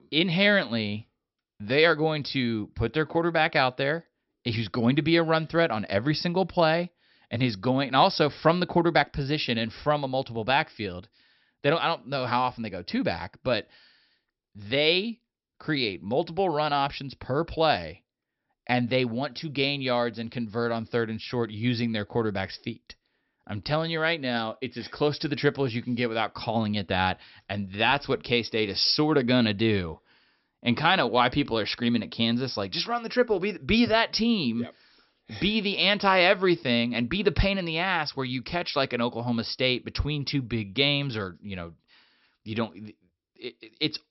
Inherently, they are going to put their quarterback out there. He's going to be a run threat on every single play. And he's going, and also from the quarterback position and from a multiple backfield, they don't, I don't know how often they go two back, but they create multiple run options per play and they want to gain yards and convert on third and short using their quarterback's feet. I'm telling you right now, it's as close to the triple as you can get without calling it that. And that's what K State is sort of going to do. And kind of why people are screaming at Kansas like, just run the triple, be, the, be that team, yep. be the anti everything, and be the pain in the ass where you catch like an Oklahoma State between two big games or, you know, you don't, it, it, it's